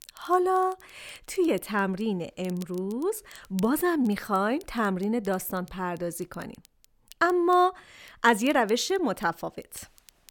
حالا توی تمرین امروز بازم میخوایم تمرین داستان پردازی کنیم اما از یه روش متفاوت